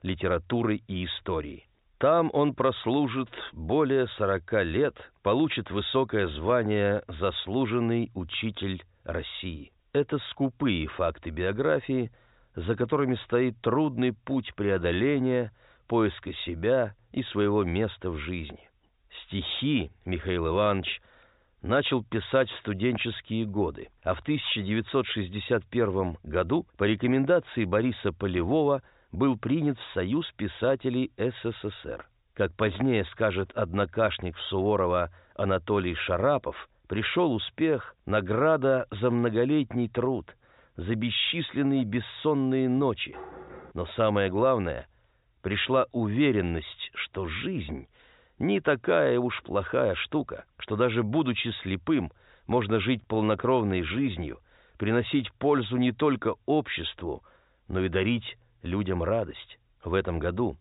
литературы и истории. Там он прослужит более 40 лет, получит высокое звание «Заслуженный учитель России». Это скупые факты биографии, за которыми стоит трудный путь преодоления, поиска себя и своего места в жизни. Стихи Михаил Иванович начал писать в студенческие годы, а в 1961 году по рекомендации Бориса Полевого был принят в Союз писателей СССР. Как позднее скажет однокашник Суворова Анатолий Шарапов, Пришел успех, награда за многолетний труд, за бесчисленные бессонные ночи. Но самое главное, пришла уверенность, что жизнь не такая уж плохая штука, что даже будучи слепым, можно жить полнокровной жизнью, приносить пользу не только обществу, но и дарить людям радость. В этом году